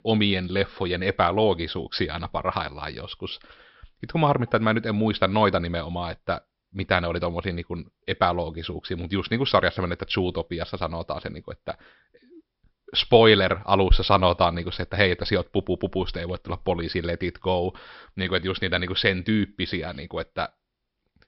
omien leffojen epäloogisuuksia aina parhaillaan joskus. Nyt kun mä harmittan, että mä nyt en muista noita nimenomaan, että mitä ne oli tommosia niinku epäloogisuuksia, mutta just niin kuin sarjassa menee, että Zootopiassa sanotaan se, että spoiler alussa sanotaan niin kuin se, että hei, että sijoit pupu pupusta ei voi tulla poliisiin, let it go, niin kuin, että just niitä niin kuin sen tyyppisiä, niin kuin, että